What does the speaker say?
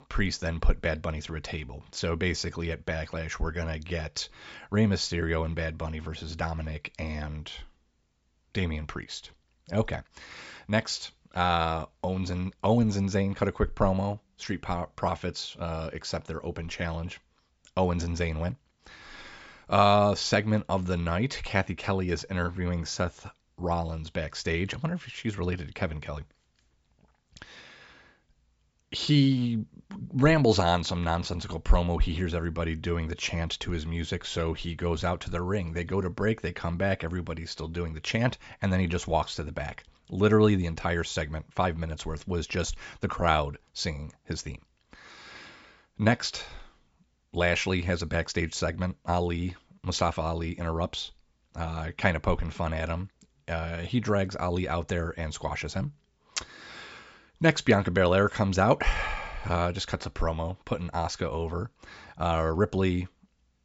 Priest then put Bad Bunny through a table. So basically, at Backlash, we're going to get Rey Mysterio and Bad Bunny versus Dominic and damien priest okay next uh, owens and owens and zane cut a quick promo street po- profits uh, accept their open challenge owens and zane win uh, segment of the night kathy kelly is interviewing seth rollins backstage i wonder if she's related to kevin kelly he Rambles on some nonsensical promo. He hears everybody doing the chant to his music, so he goes out to the ring. They go to break, they come back, everybody's still doing the chant, and then he just walks to the back. Literally, the entire segment, five minutes worth, was just the crowd singing his theme. Next, Lashley has a backstage segment. Ali, Mustafa Ali, interrupts, uh, kind of poking fun at him. Uh, he drags Ali out there and squashes him. Next, Bianca Belair comes out. Uh, just cuts a promo, putting Asuka over. Uh, Ripley